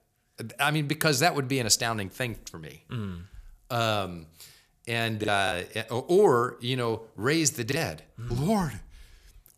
I mean because that would be an astounding thing for me. Mm. Um, and uh, or you know, raise the dead. Mm. Lord,